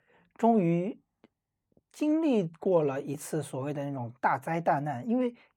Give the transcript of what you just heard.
终于经历过了一次所谓的那种大灾大难，因为